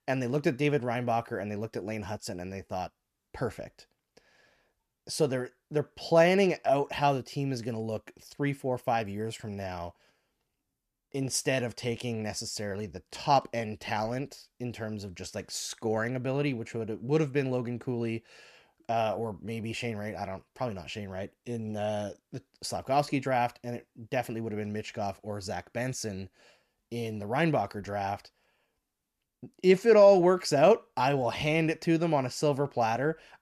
And they looked at David Reinbacher and they looked at Lane Hudson and they thought, perfect. So they're they're planning out how the team is gonna look three, four, five years from now, instead of taking necessarily the top-end talent in terms of just like scoring ability, which would would have been Logan Cooley. Uh, or maybe shane wright i don't probably not shane wright in uh, the slavkovsky draft and it definitely would have been Mitchkov or zach benson in the reinbacher draft if it all works out i will hand it to them on a silver platter